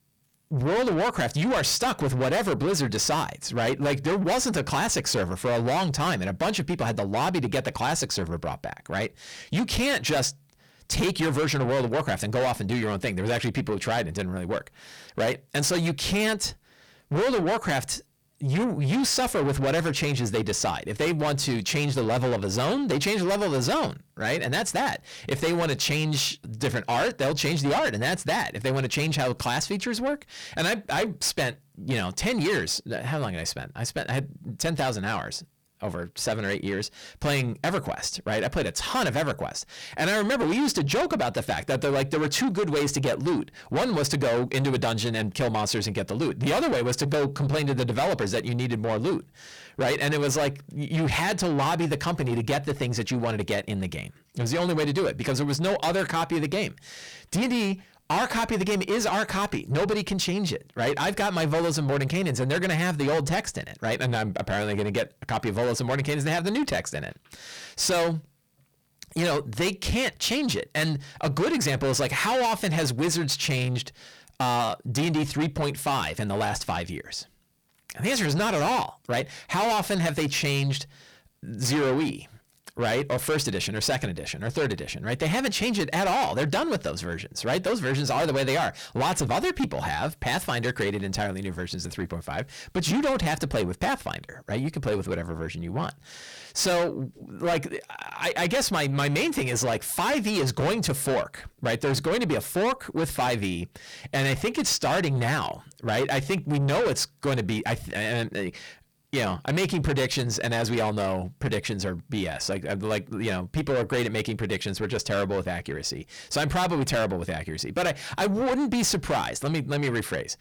World of Warcraft, you are stuck with whatever Blizzard decides, right? Like there wasn't a classic server for a long time and a bunch of people had to lobby to get the classic server brought back, right? You can't just Take your version of World of Warcraft and go off and do your own thing. There was actually people who tried it and it didn't really work, right? And so you can't, World of Warcraft, you, you suffer with whatever changes they decide. If they want to change the level of a zone, they change the level of the zone, right? And that's that. If they want to change different art, they'll change the art. And that's that. If they want to change how class features work. And I, I spent, you know, 10 years. How long did I spend? I spent, I had 10,000 hours. Over seven or eight years, playing EverQuest, right? I played a ton of EverQuest. And I remember we used to joke about the fact that there like there were two good ways to get loot. One was to go into a dungeon and kill monsters and get the loot. The other way was to go complain to the developers that you needed more loot, right? And it was like you had to lobby the company to get the things that you wanted to get in the game. It was the only way to do it because there was no other copy of the game. D and d, our copy of the game is our copy nobody can change it right i've got my volos and morning Canaans and they're going to have the old text in it right and i'm apparently going to get a copy of volos and morning that have the new text in it so you know they can't change it and a good example is like how often has wizards changed uh, d&d 3.5 in the last five years and the answer is not at all right how often have they changed 0e right or first edition or second edition or third edition right they haven't changed it at all they're done with those versions right those versions are the way they are lots of other people have pathfinder created entirely new versions of 3.5 but you don't have to play with pathfinder right you can play with whatever version you want so like i, I guess my, my main thing is like 5e is going to fork right there's going to be a fork with 5e and i think it's starting now right i think we know it's going to be i, I, I you know i'm making predictions and as we all know predictions are bs like like you know people are great at making predictions we're just terrible with accuracy so i'm probably terrible with accuracy but i, I wouldn't be surprised let me let me rephrase